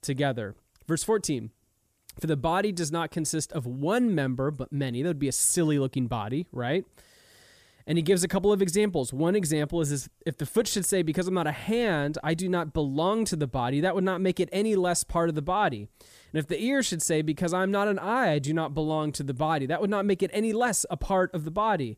together. Verse 14, for the body does not consist of one member, but many. That would be a silly looking body, right? And he gives a couple of examples. One example is, this, if the foot should say, "Because I'm not a hand, I do not belong to the body, that would not make it any less part of the body. And if the ear should say, "Because I'm not an eye, I do not belong to the body." That would not make it any less a part of the body.